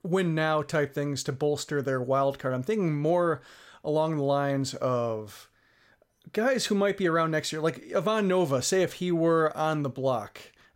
uh, win now type things to bolster their wild card. I'm thinking more along the lines of guys who might be around next year, like Ivan Nova, say if he were on the block.